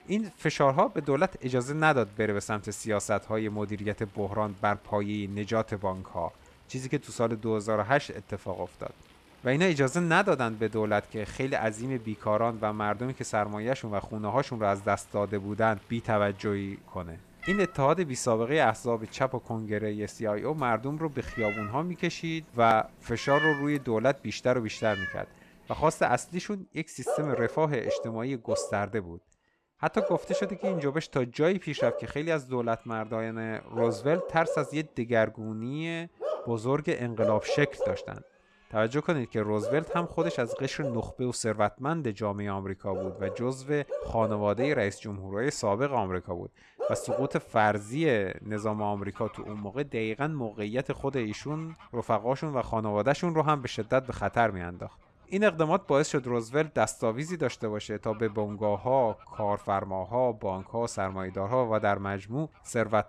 این فشارها به دولت اجازه نداد بره به سمت سیاست های مدیریت بحران بر پایه نجات بانک ها. چیزی که تو سال 2008 اتفاق افتاد و اینا اجازه ندادند به دولت که خیلی عظیم بیکاران و مردمی که سرمایهشون و خونه هاشون رو از دست داده بودن بی توجهی کنه این اتحاد بی سابقه احزاب چپ و کنگره سیای او مردم رو به خیابون ها میکشید و فشار رو, رو, روی دولت بیشتر و بیشتر میکرد و خواست اصلیشون یک سیستم رفاه اجتماعی گسترده بود حتی گفته شده که این جابش تا جایی پیش رفت که خیلی از دولت مردان روزولت ترس از یک دگرگونی بزرگ انقلاب شکل داشتند. توجه کنید که روزولت هم خودش از قشر نخبه و ثروتمند جامعه آمریکا بود و جزو خانواده رئیس جمهورهای سابق آمریکا بود و سقوط فرزی نظام آمریکا تو اون موقع دقیقا موقعیت خود ایشون رفقاشون و خانوادهشون رو هم به شدت به خطر میانداخت این اقدامات باعث شد روزولت دستاویزی داشته باشه تا به بمنگاه ها، کارفرماها، بانک ها، سرمایه‌دارها و در مجموع